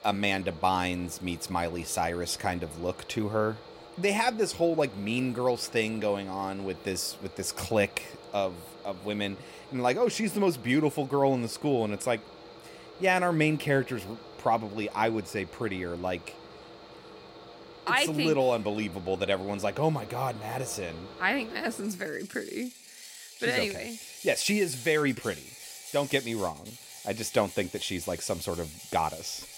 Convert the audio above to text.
amanda bynes meets miley cyrus kind of look to her they have this whole like mean girls thing going on with this with this clique of of women and like oh she's the most beautiful girl in the school and it's like yeah and our main characters were probably i would say prettier like it's think, a little unbelievable that everyone's like oh my god madison i think madison's very pretty She's but anyway. okay. Yes, she is very pretty. Don't get me wrong. I just don't think that she's like some sort of goddess.